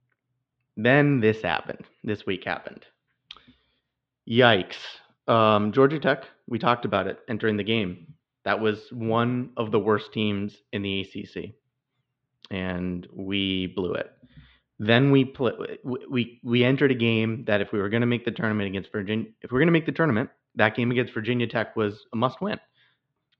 then this happened this week happened yikes um, georgia tech we talked about it entering the game that was one of the worst teams in the ACC, and we blew it. Then we play, we we entered a game that if we were going to make the tournament against Virginia, if we we're going to make the tournament, that game against Virginia Tech was a must win.